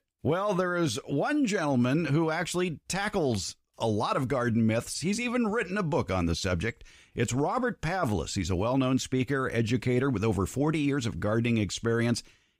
Well, there is one gentleman who actually tackles a lot of garden myths he's even written a book on the subject it's robert pavlis he's a well-known speaker educator with over 40 years of gardening experience